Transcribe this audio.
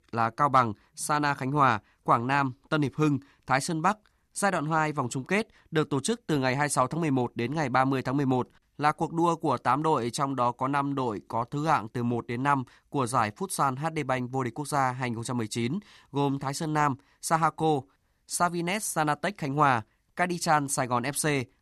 là Cao Bằng, Sana Khánh Hòa, Quảng Nam, Tân Hiệp Hưng, Thái Sơn Bắc Giai đoạn 2 vòng chung kết được tổ chức từ ngày 26 tháng 11 đến ngày 30 tháng 11 Là cuộc đua của 8 đội trong đó có 5 đội có thứ hạng từ 1 đến 5 của giải Futsal HD bank Vô địch Quốc gia 2019 Gồm Thái Sơn Nam, Sahako, Savines Sanatech Khánh Hòa, Kadichan gòn FC,